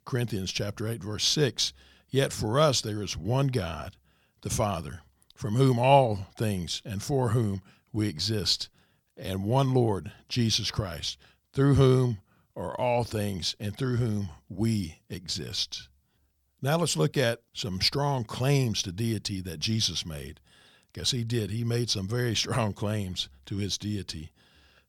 Corinthians 8, verse 6 Yet for us there is one God, the Father, from whom all things and for whom we exist, and one Lord, Jesus Christ, through whom are all things, and through whom we exist. Now let's look at some strong claims to deity that Jesus made. I guess he did. He made some very strong claims to his deity.